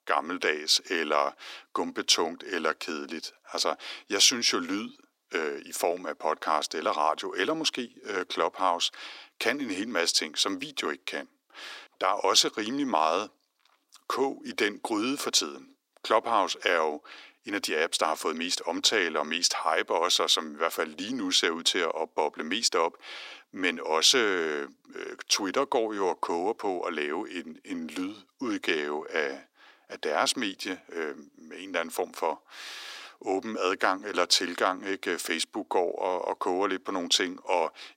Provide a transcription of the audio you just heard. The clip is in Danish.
gammeldags eller gumbetungt eller kedeligt. Altså, jeg synes jo, lyd øh, i form af podcast eller radio eller måske øh, Clubhouse kan en hel masse ting, som video ikke kan. Der er også rimelig meget... K i den gryde for tiden. Clubhouse er jo en af de apps, der har fået mest omtale og mest hype også, og som i hvert fald lige nu ser ud til at boble mest op. Men også øh, Twitter går jo og koger på at lave en, en lydudgave af, af deres medie, øh, med en eller anden form for åben adgang eller tilgang, ikke Facebook går og, og koger lidt på nogle ting, og